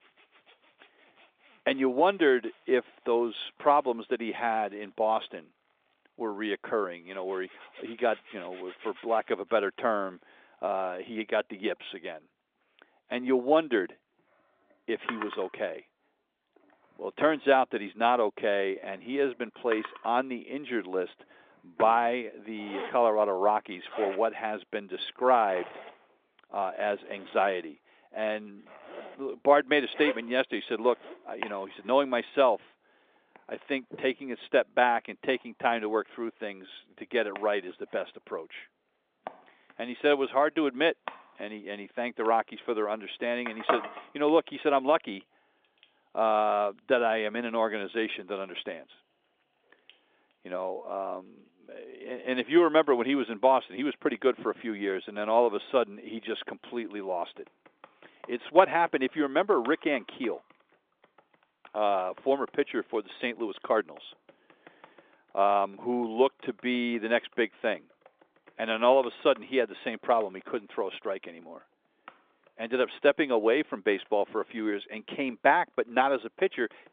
And you wondered if those problems that he had in Boston were reoccurring, you know, where he, he got, you know, for lack of a better term, uh, he got the yips again. And you wondered if he was okay. Well, it turns out that he's not okay, and he has been placed on the injured list by the Colorado Rockies for what has been described uh, as anxiety. And. Bard made a statement yesterday. He said, "Look, you know," he said, "knowing myself, I think taking a step back and taking time to work through things to get it right is the best approach." And he said it was hard to admit. And he and he thanked the Rockies for their understanding. And he said, "You know, look," he said, "I'm lucky uh, that I am in an organization that understands." You know, um, and if you remember when he was in Boston, he was pretty good for a few years, and then all of a sudden he just completely lost it it's what happened if you remember rick ann Keel, uh former pitcher for the st louis cardinals um, who looked to be the next big thing and then all of a sudden he had the same problem he couldn't throw a strike anymore ended up stepping away from baseball for a few years and came back but not as a pitcher